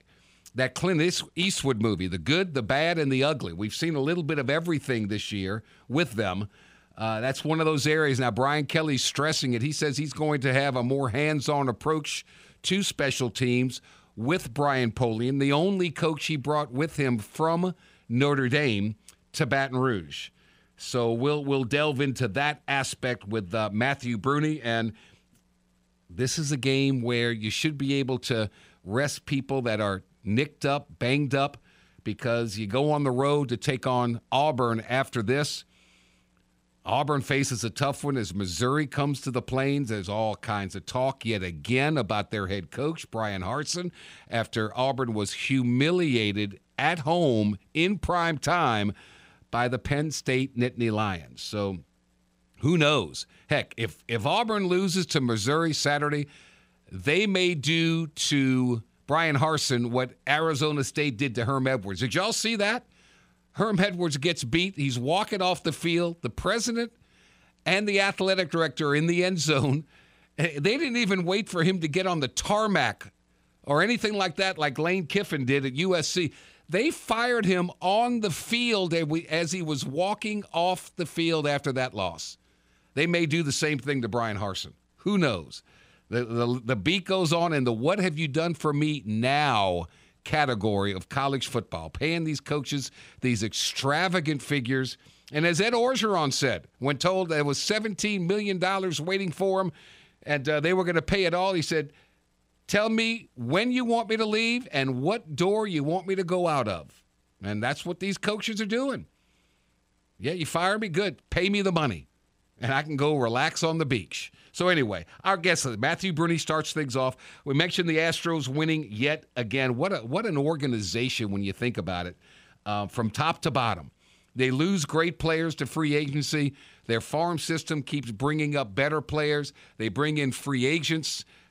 that Clint Eastwood movie The Good, the Bad, and the Ugly. We've seen a little bit of everything this year with them. Uh, that's one of those areas now. Brian Kelly's stressing it. He says he's going to have a more hands-on approach to special teams with Brian Polian, the only coach he brought with him from Notre Dame to Baton Rouge. So we'll we'll delve into that aspect with uh, Matthew Bruni. And this is a game where you should be able to rest people that are nicked up, banged up, because you go on the road to take on Auburn after this auburn faces a tough one as missouri comes to the plains there's all kinds of talk yet again about their head coach brian harson after auburn was humiliated at home in prime time by the penn state nittany lions so who knows heck if, if auburn loses to missouri saturday they may do to brian harson what arizona state did to herm edwards did y'all see that herm edwards gets beat he's walking off the field the president and the athletic director are in the end zone they didn't even wait for him to get on the tarmac or anything like that like lane kiffin did at usc they fired him on the field as he was walking off the field after that loss they may do the same thing to brian harson who knows the, the, the beat goes on and the what have you done for me now Category of college football, paying these coaches these extravagant figures. And as Ed Orgeron said, when told there was $17 million waiting for him and uh, they were going to pay it all, he said, Tell me when you want me to leave and what door you want me to go out of. And that's what these coaches are doing. Yeah, you fire me? Good. Pay me the money and I can go relax on the beach. So, anyway, our guest, Matthew Bruni, starts things off. We mentioned the Astros winning yet again. What, a, what an organization when you think about it, uh, from top to bottom. They lose great players to free agency. Their farm system keeps bringing up better players. They bring in free agents.